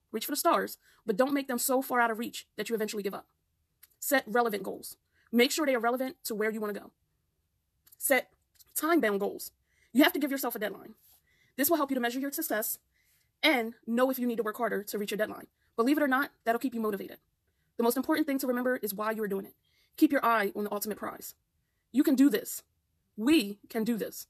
reach for the stars but don't make them so far out of reach that you eventually give up set relevant goals make sure they are relevant to where you want to go Set time bound goals. You have to give yourself a deadline. This will help you to measure your success and know if you need to work harder to reach your deadline. Believe it or not, that'll keep you motivated. The most important thing to remember is why you are doing it. Keep your eye on the ultimate prize. You can do this. We can do this.